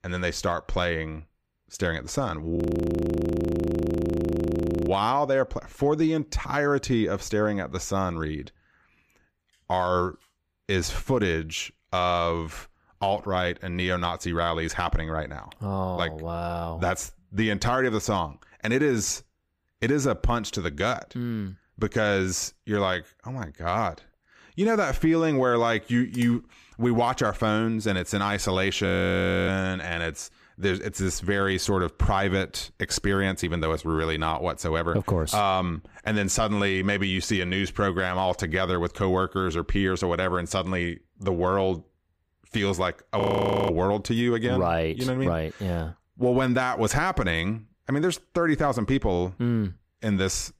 and then they start playing, staring at the sun. While they are play- for the entirety of staring at the sun, read are is footage of alt right and neo nazi rallies happening right now. Oh, like, wow! That's the entirety of the song, and it is it is a punch to the gut mm. because you're like, oh my god. You know that feeling where, like you, you, we watch our phones, and it's in isolation, and it's, there's, it's this very sort of private experience, even though it's really not whatsoever, of course. Um, and then suddenly, maybe you see a news program all together with coworkers or peers or whatever, and suddenly the world feels like a world to you again, right? You know what I mean? Right? Yeah. Well, when that was happening, I mean, there's thirty thousand people mm. in this